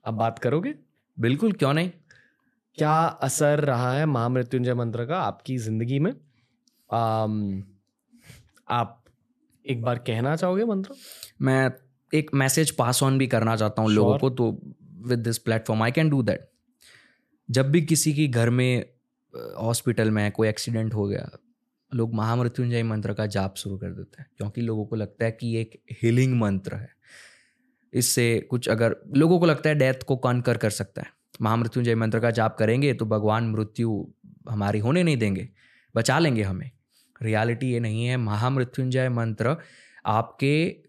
अब बात करोगे बिल्कुल क्यों नहीं क्या असर रहा है महामृत्युंजय मंत्र का आपकी जिंदगी में आम, आप एक बार कहना चाहोगे मंत्र मैं एक मैसेज पास ऑन भी करना चाहता हूँ लोगों को तो with this platform I can do that जब भी किसी की घर में हॉस्पिटल में कोई एक्सीडेंट हो गया लोग महामृत्युंजय मंत्र का जाप शुरू कर देते हैं क्योंकि लोगों को लगता है कि एक हीलिंग मंत्र है इससे कुछ अगर लोगों को लगता है डेथ को कंकर कर सकता है महामृत्युंजय मंत्र का जाप करेंगे तो भगवान मृत्यु हमारी होने नहीं देंगे बचा लेंगे हमें रियालिटी ये नहीं है महामृत्युंजय मंत्र आपके